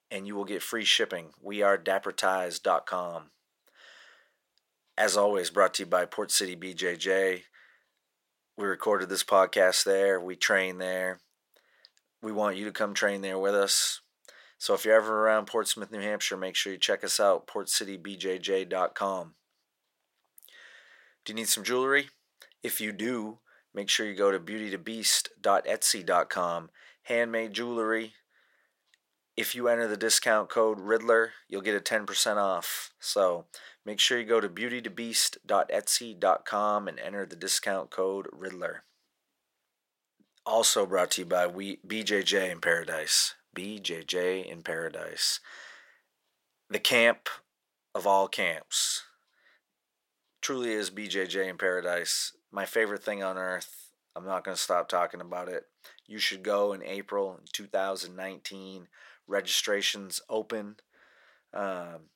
and you will get free shipping. We are dapperized.com As always, brought to you by Port City BJJ. We recorded this podcast there. We train there. We want you to come train there with us. So if you're ever around Portsmouth, New Hampshire, make sure you check us out, portcitybjj.com. Do you need some jewelry? If you do, Make sure you go to beautytobeast.etsy.com handmade jewelry. If you enter the discount code Riddler, you'll get a ten percent off. So make sure you go to beautytobeast.etsy.com and enter the discount code Riddler. Also brought to you by We BJJ in Paradise, BJJ in Paradise, the camp of all camps. Truly is BJJ in paradise. My favorite thing on earth. I'm not going to stop talking about it. You should go in April 2019. Registrations open. Um,